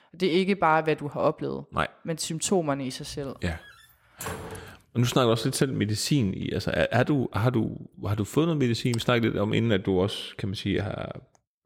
Det er ikke bare, hvad du har oplevet. Nej. Men symptomerne i sig selv. Ja. Og nu snakker du også lidt selv om medicin. Altså, er, er du, har, du, har du fået noget medicin? Vi lidt om, inden at du også, kan man sige, har